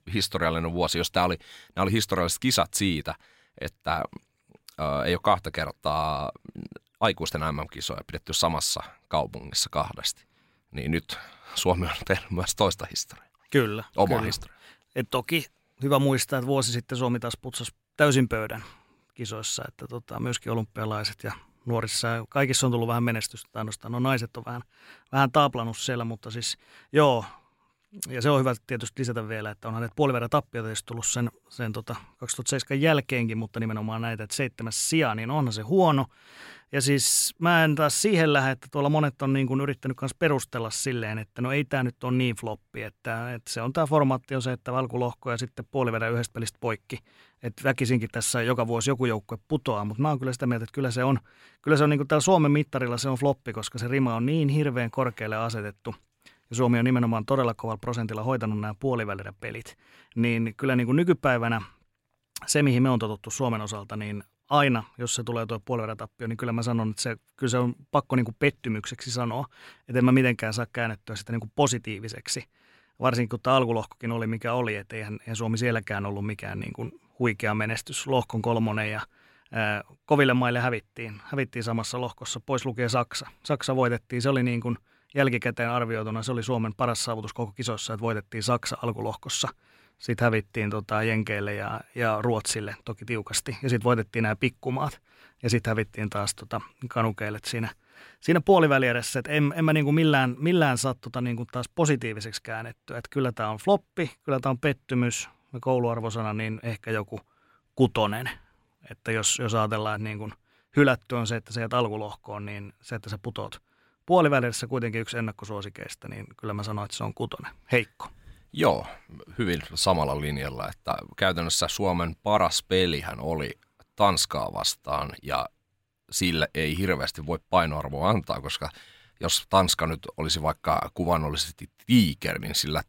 historiallinen vuosi, jos tämä oli, nämä oli historialliset kisat siitä, että äh, ei ole kahta kertaa aikuisten MM-kisoja pidetty samassa kaupungissa kahdesti, niin nyt Suomi on tehnyt myös toista historiaa. Kyllä. kyllä. historiaa. Et toki hyvä muistaa, että vuosi sitten Suomi taas täysin pöydän kisoissa. että tota, Myöskin olympialaiset ja nuorissa ja kaikissa on tullut vähän menestystä. Ainoastaan. No naiset on vähän, vähän taaplanut siellä, mutta siis joo. Ja se on hyvä tietysti lisätä vielä, että onhan ne puoliverratappiot edes tullut sen, sen tota 2007 jälkeenkin, mutta nimenomaan näitä, että seitsemäs sijaan, niin onhan se huono. Ja siis mä en taas siihen lähde, että tuolla monet on niin kun yrittänyt myös perustella silleen, että no ei tämä nyt ole niin floppi. Että, että se on tämä formaatti on se, että valkulohko ja sitten puoliväärä yhdestä pelistä poikki. Että väkisinkin tässä joka vuosi joku joukkue putoaa, mutta mä oon kyllä sitä mieltä, että kyllä se on, kyllä se on niin kuin Suomen mittarilla se on floppi, koska se rima on niin hirveän korkealle asetettu – ja Suomi on nimenomaan todella kovalla prosentilla hoitanut nämä pelit. niin kyllä niin kuin nykypäivänä se, mihin me on totuttu Suomen osalta, niin aina, jos se tulee tuo tappio, niin kyllä mä sanon, että se, kyllä se on pakko niin kuin pettymykseksi sanoa, että en mä mitenkään saa käännettyä sitä niin kuin positiiviseksi. Varsinkin kun tämä alkulohkokin oli mikä oli, että Suomi sielläkään ollut mikään niin kuin huikea menestys. Lohkon kolmonen ja äh, koville maille hävittiin. Hävittiin samassa lohkossa, pois lukee Saksa. Saksa voitettiin, se oli niin kuin Jälkikäteen arvioituna se oli Suomen paras saavutus koko kisossa, että voitettiin Saksa alkulohkossa. Sitten hävittiin tota Jenkeille ja, ja Ruotsille toki tiukasti. Ja sitten voitettiin nämä pikkumaat. Ja sitten hävittiin taas tota Kanukeille et siinä, siinä edessä. Että en, en mä niinku millään, millään saa tota niinku taas positiiviseksi käännettyä. Että kyllä tämä on floppi, kyllä tämä on pettymys. Ja kouluarvosana niin ehkä joku kutonen. Että jos, jos ajatellaan, että niinku hylätty on se, että sä jät alkulohkoon, niin se, että sä putot puolivälissä kuitenkin yksi ennakkosuosikeista, niin kyllä mä sanoin, että se on kutonen. Heikko. Joo, hyvin samalla linjalla, että käytännössä Suomen paras pelihän oli Tanskaa vastaan ja sille ei hirveästi voi painoarvoa antaa, koska jos Tanska nyt olisi vaikka kuvannollisesti tiiker, niin sillä